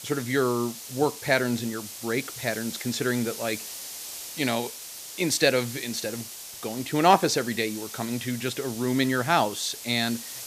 sort of your work patterns and your break patterns considering that like you know instead of instead of going to an office every day you were coming to just a room in your house and